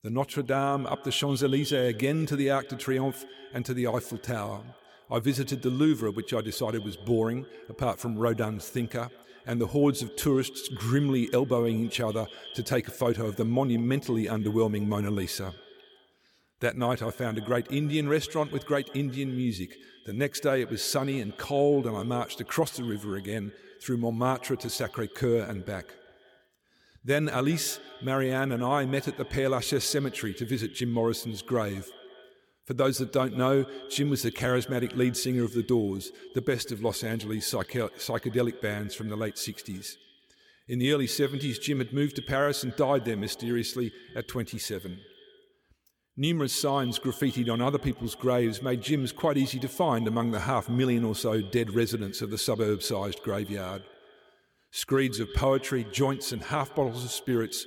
the Notre Dame, up the Champs-Élysées again to the Arc de Triomphe and to the Eiffel Tower. I visited the Louvre, which I decided was boring, apart from Rodin's Thinker and the hordes of tourists grimly elbowing each other to take a photo of the monumentally underwhelming Mona Lisa. That night, I found a great Indian restaurant with great Indian music. The next day, it was sunny and cold and I marched across the river again through Montmartre to Sacré-Cœur and back. Then Alice, Marianne, and I met at the Père Lachaise Cemetery to visit Jim Morrison's grave. For those that don't know, Jim was the charismatic lead singer of The Doors, the best of Los Angeles psych- psychedelic bands from the late 60s. In the early 70s, Jim had moved to Paris and died there mysteriously at 27. Numerous signs graffitied on other people's graves made Jim's quite easy to find among the half million or so dead residents of the suburb sized graveyard. Screeds of poetry, joints and half bottles of spirits